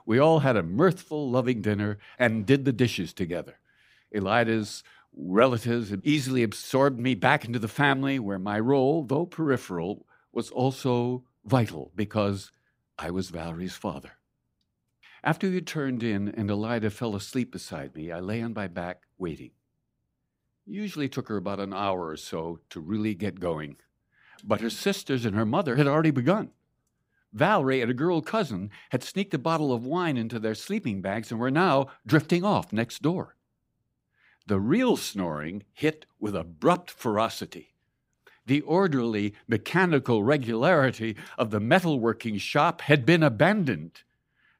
we all had a mirthful, loving dinner and did the dishes together. Elida's relatives had easily absorbed me back into the family where my role, though peripheral, was also vital because I was Valerie's father. After we turned in and Elida fell asleep beside me, I lay on my back waiting. Usually took her about an hour or so to really get going. But mm-hmm. her sisters and her mother had already begun. Valerie and a girl cousin had sneaked a bottle of wine into their sleeping bags and were now drifting off next door. The real snoring hit with abrupt ferocity. The orderly, mechanical regularity of the metalworking shop had been abandoned.